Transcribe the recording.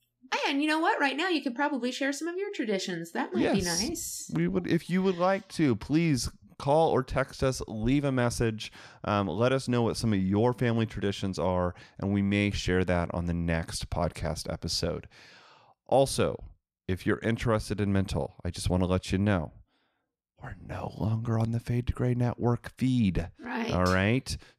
would. And you know what? Right now you could probably share some of your traditions. That might yes. be nice. We would if you would like to, please Call or text us. Leave a message. Um, let us know what some of your family traditions are, and we may share that on the next podcast episode. Also, if you're interested in mental, I just want to let you know we're no longer on the Fade to Gray Network feed. Right. All right.